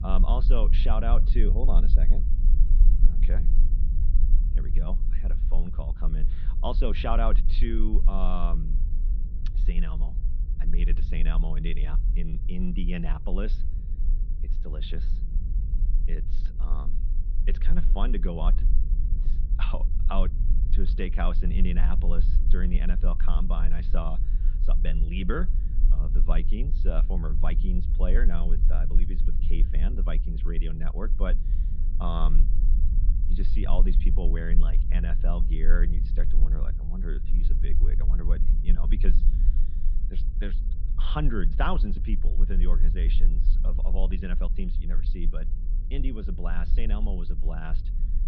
Um, also, shout out to – hold on a second. Okay. There we go. I had a phone call come in. Also, shout out to um, St. Elmo. I made it to St. Elmo in Indianapolis. It's delicious. It's, um, it's kind of fun to go out to – out to a steakhouse in Indianapolis during the NFL combine, I saw saw Ben Lieber of the Vikings, a former Vikings player now with, I believe he's with K-fan, the Vikings radio network. But um, you just see all these people wearing like NFL gear and you'd start to wonder like I wonder if hes a big wig. I wonder what, you know, because there's there's hundreds, thousands of people within the organizations of, of all these NFL teams that you never see, but Indy was a blast. St Elmo was a blast